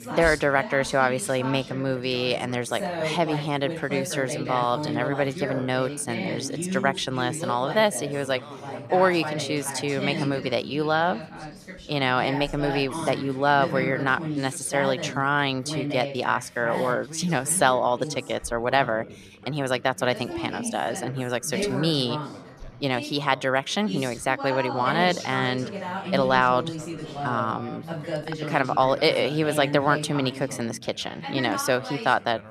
there are directors who obviously make a movie and there's like heavy handed producers involved and everybody's given notes and there's it's directionless and all of this. And so he was like, or you can choose to make a movie that you love, you know, and make a movie that you love where you're not necessarily trying to get the Oscar or, you know, sell all the tickets or whatever. And he was like, that's what I think Panos does. And he was like, so to me, you know, he had direction, he knew exactly what he wanted, and it allowed, um, kind of all it, he was like there weren't too many cooks in this kitchen you know so he thought that